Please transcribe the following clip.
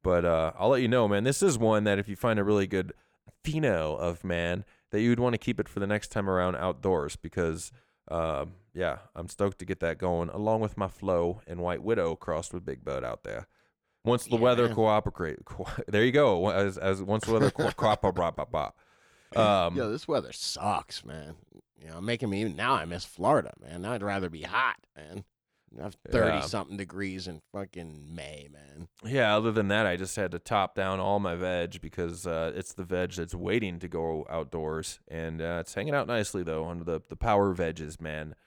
but uh i'll let you know man this is one that if you find a really good pheno of man that you would want to keep it for the next time around outdoors because um yeah i'm stoked to get that going along with my flow and white widow crossed with big bud out there once the yeah. weather cooperate co- there you go as, as once the weather crop co- up um yeah this weather sucks man you know making me now i miss florida man now i'd rather be hot man Thirty-something yeah. degrees in fucking May, man. Yeah. Other than that, I just had to top down all my veg because uh, it's the veg that's waiting to go outdoors, and uh, it's hanging out nicely though under the the power vegges, man.